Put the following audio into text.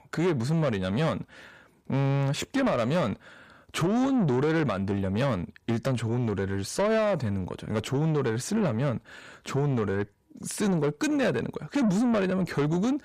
그게 무슨 말이냐면, 음, 쉽게 말하면 좋은 노래를 만들려면 일단 좋은 노래를 써야 되는 거죠. 그러니까 좋은 노래를 쓰려면 좋은 노래를 쓰는 걸 끝내야 되는 거예요. 그게 무슨 말이냐면 결국은